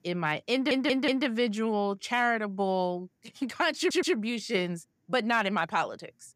in my individual charitable contributions, but not in my politics?